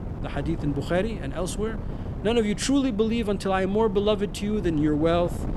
the Hadith in Bukhari and elsewhere. None of you truly believe until I am more beloved to you than your wealth,